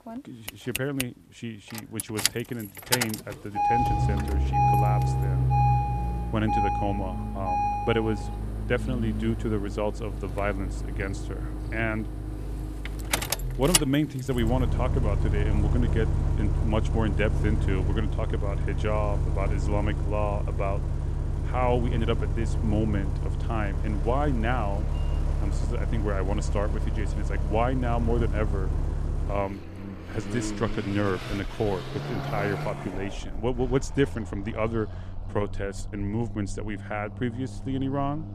she apparently she she when she was taken and detained at the detention center she collapsed and went into the coma um but it was definitely due to the results of the violence against her and one of the main things that we want to talk about today and we're going to get in much more in depth into we're going to talk about hijab about islamic law about how we ended up at this moment of time and why now and this is i think where i want to start with you jason it's like why now more than ever um has this struck a nerve and a chord with the entire population? What What's different from the other protests and movements that we've had previously in Iran?